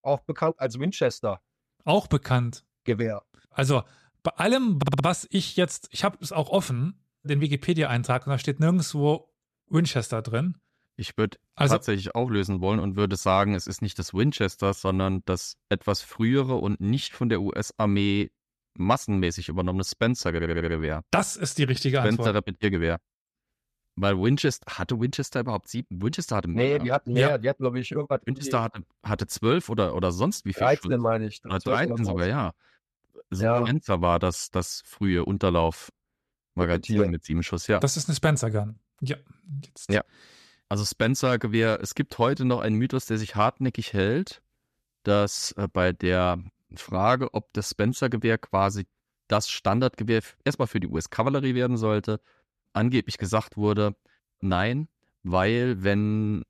Auch bekannt als Winchester. Auch bekannt. Gewehr. Also bei allem, was ich jetzt, ich habe es auch offen, den Wikipedia-Eintrag und da steht nirgendwo Winchester drin. Ich würde also, tatsächlich auflösen wollen und würde sagen, es ist nicht das Winchester, sondern das etwas frühere und nicht von der US-Armee. Massenmäßig übernommenes Spencer-Gewehr. Das ist die richtige spencer Antwort. spencer gewehr Weil Winchester, hatte Winchester überhaupt sieben? Winchester hatte mehr. Nee, die hatten mehr. Ja. glaube ich, irgendwann Winchester die hatte, hatte zwölf oder, oder sonst wie viel. Dreißenden meine ich. drei. Ja. So ja. Spencer war das, das frühe Unterlauf-Magazin mit sieben Schuss. Ja. Margeteine. Das ist eine Spencer-Gun. Ja. ja. Also Spencer-Gewehr. Es gibt heute noch einen Mythos, der sich hartnäckig hält, dass äh, bei der Frage, ob das Spencer-Gewehr quasi das Standardgewehr erstmal für die US-Kavallerie werden sollte angeblich gesagt wurde nein weil wenn